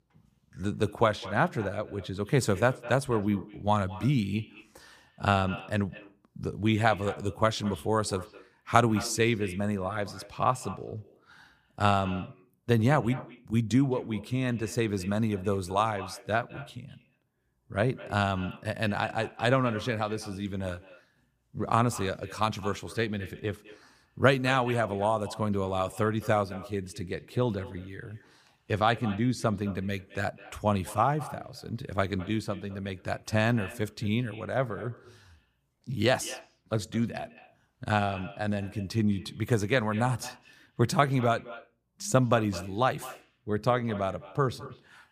the question after that which is okay so if that's that's where we want to be um and the, we have a, the question before us of how do we save as many lives as possible? Um, then, yeah, we, we do what we can to save as many of those lives that we can, right? Um, and I, I don't understand how this is even a, honestly, a controversial statement. If, if right now we have a law that's going to allow 30,000 kids to get killed every year, if I can do something to make that 25,000, if I can do something to make that 10 or 15 or whatever, yes, let's do that. Um and then continue to, because again we're not we're talking about somebody's life we're talking about a person